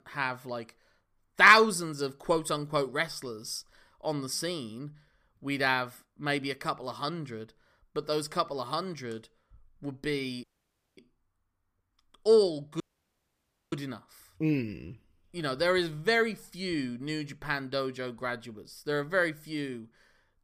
have like thousands of quote unquote wrestlers on the scene we'd have maybe a couple of hundred but those couple of hundred would be all good enough mm you know there is very few new japan dojo graduates there are very few